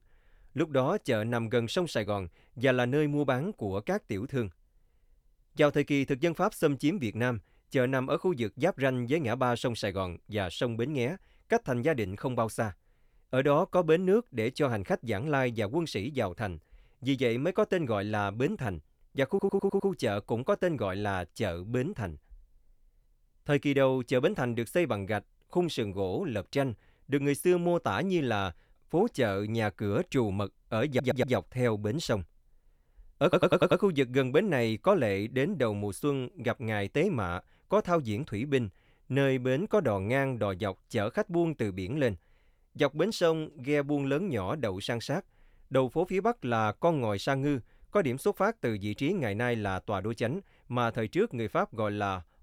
Lúc đó, chợ nằm gần sông Sài Gòn và là nơi mua bán của các tiểu thương. Vào thời kỳ thực dân Pháp xâm chiếm Việt Nam, chợ nằm ở khu vực giáp ranh với ngã ba sông Sài Gòn và sông Bến Nghé, cách thành gia đình không bao xa. Ở đó có bến nước để cho hành khách giảng lai và quân sĩ vào thành, vì vậy mới có tên gọi là bến Thành, và khu chợ cũng có tên gọi là chợ Bến Thành. Thời kỳ đầu chợ Bến Thành được xây bằng gạch, khung sườn gỗ lợp tranh, được người xưa mô tả như là phố chợ nhà cửa trù mật ở dọc theo bến sông. Ở khu vực gần bến này có lệ đến đầu mùa xuân gặp ngày tế mạ, có thao diễn thủy binh nơi bến có đò ngang đò dọc chở khách buôn từ biển lên dọc bến sông ghe buôn lớn nhỏ đậu sang sát đầu phố phía bắc là con ngòi sa ngư có điểm xuất phát từ vị trí ngày nay là tòa đô chánh mà thời trước người pháp gọi là